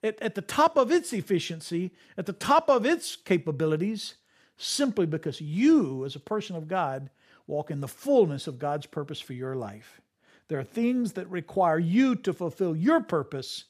at, at the top of its efficiency at the top of its capabilities simply because you as a person of god walk in the fullness of god's purpose for your life there are things that require you to fulfill your purpose